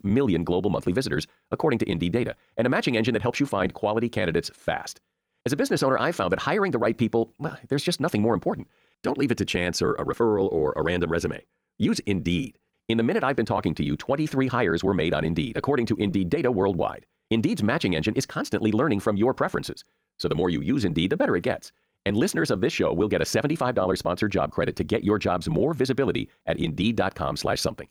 million global monthly visitors, according to Indeed data, and a matching engine that helps you find quality candidates fast. As a business owner, I've found that hiring the right people, well, there's just nothing more important. Don't leave it to chance or a referral or a random resume. Use Indeed. In the minute I've been talking to you, 23 hires were made on Indeed, according to Indeed data worldwide. Indeed's matching engine is constantly learning from your preferences. So the more you use Indeed, the better it gets. And listeners of this show will get a $75 sponsored job credit to get your jobs more visibility at indeed.com/something.